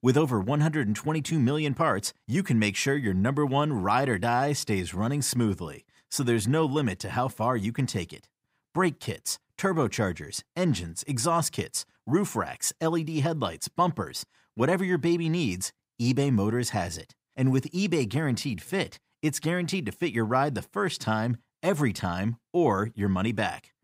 With over 122 million parts, you can make sure your number one ride or die stays running smoothly, so there's no limit to how far you can take it. Brake kits, turbochargers, engines, exhaust kits, roof racks, LED headlights, bumpers, whatever your baby needs, eBay Motors has it. And with eBay Guaranteed Fit, it's guaranteed to fit your ride the first time, every time, or your money back.